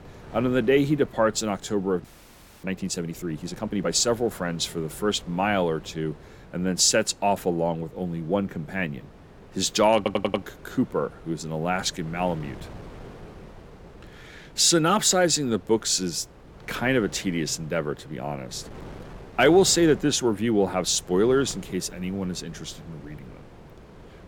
and on the day he departs in October of 1973, he's accompanied by several friends for the first mile or two and then sets off along with only one companion, his dog Cooper, who is an Alaskan Malamute. Synopsizing the books is kind of a tedious endeavor, to be honest i will say that this review will have spoilers in case anyone is interested in reading them